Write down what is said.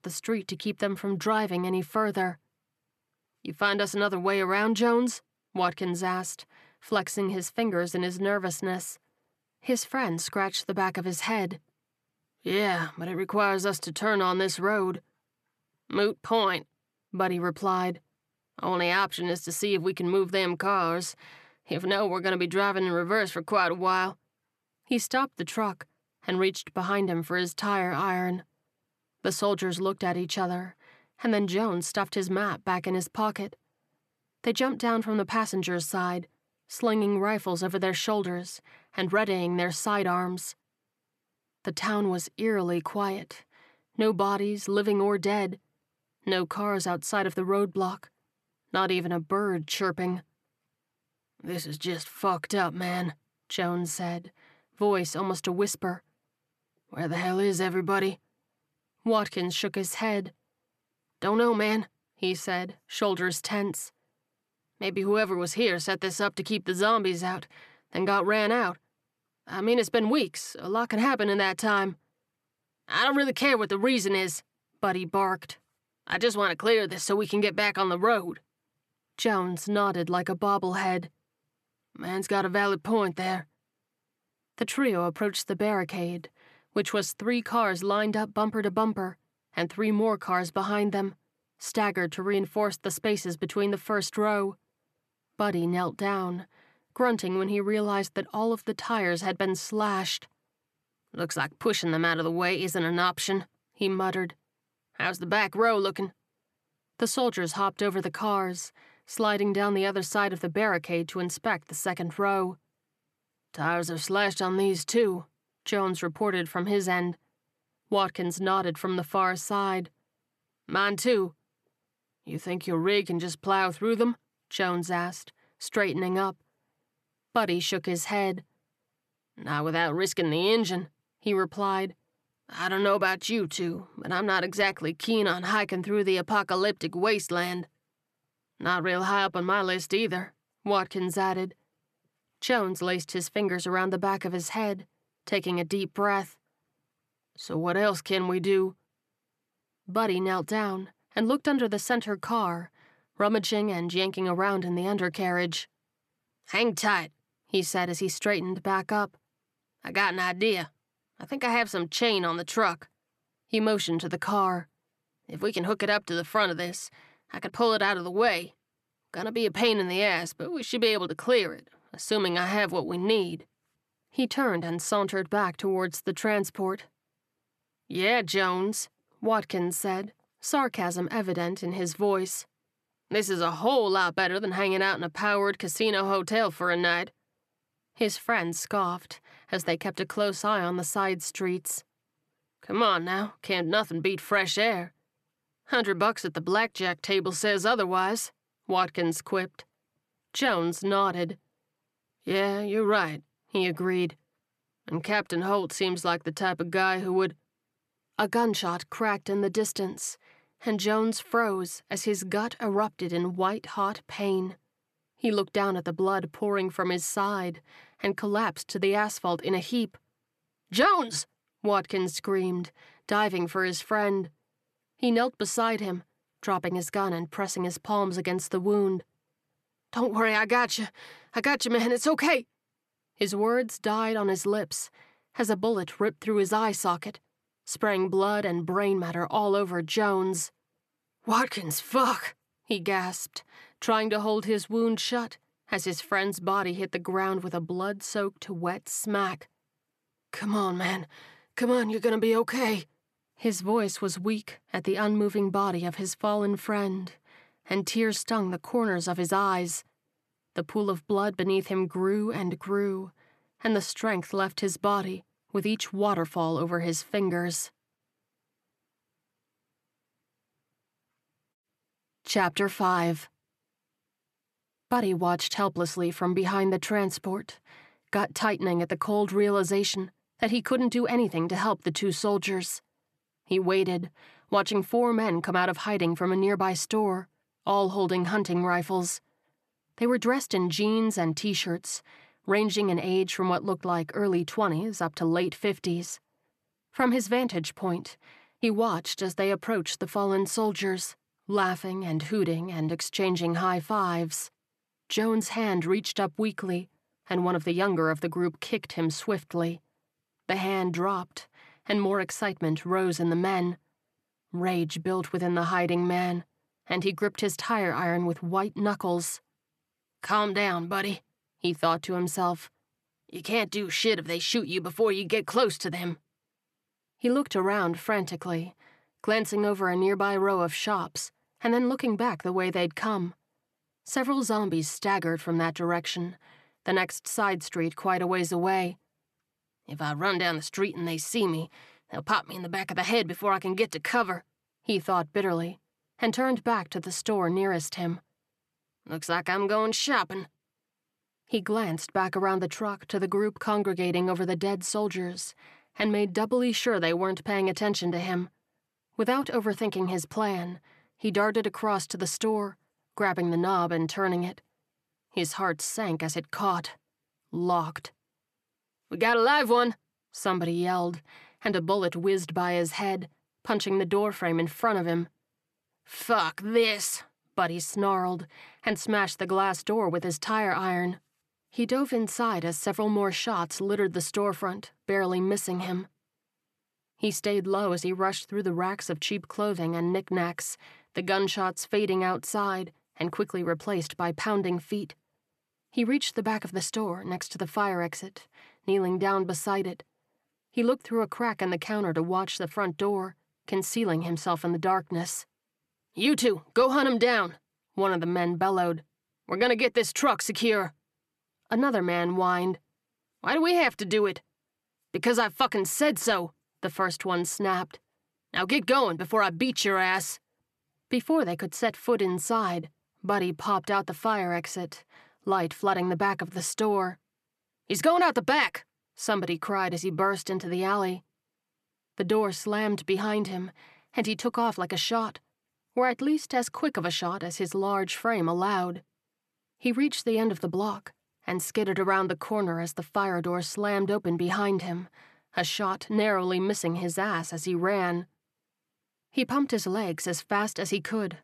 the street to keep them from driving any further. you find us another way around jones watkins asked flexing his fingers in his nervousness his friend scratched the back of his head yeah but it requires us to turn on this road moot point. Buddy replied. Only option is to see if we can move them cars. If no, we're going to be driving in reverse for quite a while. He stopped the truck and reached behind him for his tire iron. The soldiers looked at each other, and then Jones stuffed his map back in his pocket. They jumped down from the passengers' side, slinging rifles over their shoulders and readying their sidearms. The town was eerily quiet no bodies, living or dead. No cars outside of the roadblock. Not even a bird chirping. This is just fucked up, man, Jones said, voice almost a whisper. Where the hell is everybody? Watkins shook his head. Don't know, man, he said, shoulders tense. Maybe whoever was here set this up to keep the zombies out, then got ran out. I mean, it's been weeks. A lot can happen in that time. I don't really care what the reason is, Buddy barked. I just want to clear this so we can get back on the road. Jones nodded like a bobblehead. Man's got a valid point there. The trio approached the barricade, which was three cars lined up bumper to bumper, and three more cars behind them, staggered to reinforce the spaces between the first row. Buddy knelt down, grunting when he realized that all of the tires had been slashed. Looks like pushing them out of the way isn't an option, he muttered. How's the back row looking? The soldiers hopped over the cars, sliding down the other side of the barricade to inspect the second row. Tires are slashed on these too, Jones reported from his end. Watkins nodded from the far side. Mine too. You think your rig can just plow through them? Jones asked, straightening up. Buddy shook his head. Not without risking the engine, he replied. I don't know about you two, but I'm not exactly keen on hiking through the apocalyptic wasteland. Not real high up on my list either, Watkins added. Jones laced his fingers around the back of his head, taking a deep breath. So, what else can we do? Buddy knelt down and looked under the center car, rummaging and yanking around in the undercarriage. Hang tight, he said as he straightened back up. I got an idea. I think I have some chain on the truck. He motioned to the car. If we can hook it up to the front of this, I could pull it out of the way. Gonna be a pain in the ass, but we should be able to clear it, assuming I have what we need. He turned and sauntered back towards the transport. Yeah, Jones, Watkins said, sarcasm evident in his voice. This is a whole lot better than hanging out in a powered casino hotel for a night. His friends scoffed as they kept a close eye on the side streets. "Come on now, can't nothing beat fresh air? 100 bucks at the blackjack table says otherwise," Watkins quipped. Jones nodded. "Yeah, you're right," he agreed. "And Captain Holt seems like the type of guy who would a gunshot cracked in the distance." And Jones froze as his gut erupted in white-hot pain. He looked down at the blood pouring from his side, and collapsed to the asphalt in a heap. Jones Watkins screamed, diving for his friend. He knelt beside him, dropping his gun and pressing his palms against the wound. "Don't worry, I got you. I got you, man. It's okay." His words died on his lips, as a bullet ripped through his eye socket, spraying blood and brain matter all over Jones. Watkins, fuck! He gasped trying to hold his wound shut as his friend's body hit the ground with a blood-soaked to wet smack come on man come on you're going to be okay his voice was weak at the unmoving body of his fallen friend and tears stung the corners of his eyes the pool of blood beneath him grew and grew and the strength left his body with each waterfall over his fingers chapter 5 buddy watched helplessly from behind the transport, got tightening at the cold realization that he couldn't do anything to help the two soldiers. he waited, watching four men come out of hiding from a nearby store, all holding hunting rifles. they were dressed in jeans and t-shirts, ranging in age from what looked like early twenties up to late fifties. from his vantage point, he watched as they approached the fallen soldiers, laughing and hooting and exchanging high fives joan's hand reached up weakly and one of the younger of the group kicked him swiftly the hand dropped and more excitement rose in the men rage built within the hiding man and he gripped his tire iron with white knuckles. calm down buddy he thought to himself you can't do shit if they shoot you before you get close to them he looked around frantically glancing over a nearby row of shops and then looking back the way they'd come. Several zombies staggered from that direction, the next side street quite a ways away. If I run down the street and they see me, they'll pop me in the back of the head before I can get to cover, he thought bitterly, and turned back to the store nearest him. Looks like I'm going shopping. He glanced back around the truck to the group congregating over the dead soldiers and made doubly sure they weren't paying attention to him. Without overthinking his plan, he darted across to the store. Grabbing the knob and turning it. His heart sank as it caught. Locked. We got a live one, somebody yelled, and a bullet whizzed by his head, punching the doorframe in front of him. Fuck this, Buddy snarled, and smashed the glass door with his tire iron. He dove inside as several more shots littered the storefront, barely missing him. He stayed low as he rushed through the racks of cheap clothing and knickknacks, the gunshots fading outside. And quickly replaced by pounding feet. He reached the back of the store next to the fire exit, kneeling down beside it. He looked through a crack in the counter to watch the front door, concealing himself in the darkness. You two, go hunt him down, one of the men bellowed. We're gonna get this truck secure. Another man whined. Why do we have to do it? Because I fucking said so, the first one snapped. Now get going before I beat your ass. Before they could set foot inside, Buddy popped out the fire exit, light flooding the back of the store. He's going out the back! Somebody cried as he burst into the alley. The door slammed behind him, and he took off like a shot, or at least as quick of a shot as his large frame allowed. He reached the end of the block and skidded around the corner as the fire door slammed open behind him, a shot narrowly missing his ass as he ran. He pumped his legs as fast as he could